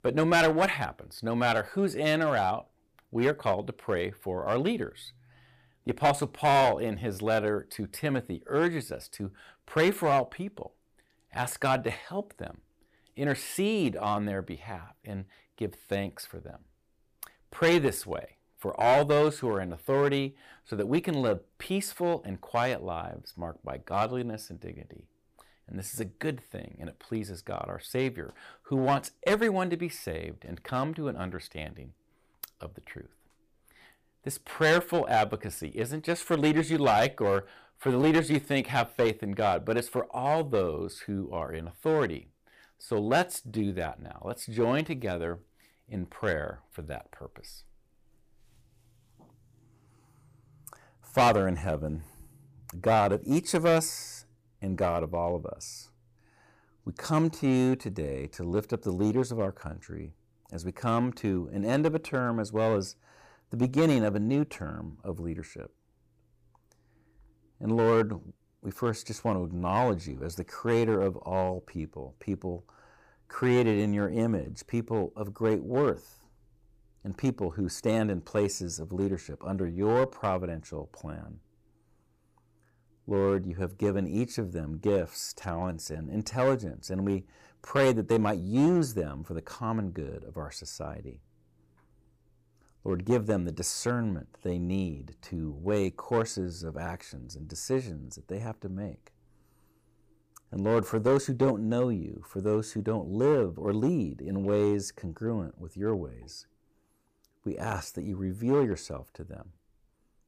But no matter what happens, no matter who's in or out, we are called to pray for our leaders. The Apostle Paul, in his letter to Timothy, urges us to pray for all people, ask God to help them, intercede on their behalf, and give thanks for them. Pray this way. For all those who are in authority, so that we can live peaceful and quiet lives marked by godliness and dignity. And this is a good thing, and it pleases God, our Savior, who wants everyone to be saved and come to an understanding of the truth. This prayerful advocacy isn't just for leaders you like or for the leaders you think have faith in God, but it's for all those who are in authority. So let's do that now. Let's join together in prayer for that purpose. Father in heaven, God of each of us and God of all of us, we come to you today to lift up the leaders of our country as we come to an end of a term as well as the beginning of a new term of leadership. And Lord, we first just want to acknowledge you as the creator of all people, people created in your image, people of great worth. And people who stand in places of leadership under your providential plan. Lord, you have given each of them gifts, talents, and intelligence, and we pray that they might use them for the common good of our society. Lord, give them the discernment they need to weigh courses of actions and decisions that they have to make. And Lord, for those who don't know you, for those who don't live or lead in ways congruent with your ways, we ask that you reveal yourself to them,